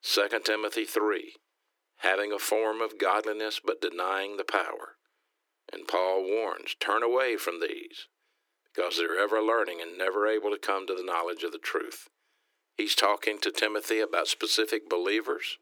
Second Timothy three, having a form of godliness, but denying the power. And Paul warns, turn away from these, because they're ever learning and never able to come to the knowledge of the truth. He's talking to Timothy about specific believers,